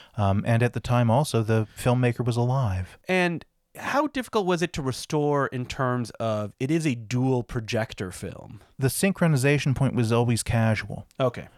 mm-hmm. um, and at the time, also the filmmaker was alive. And. How difficult was it to restore in terms of it is a dual projector film? The synchronization point was always casual. Okay.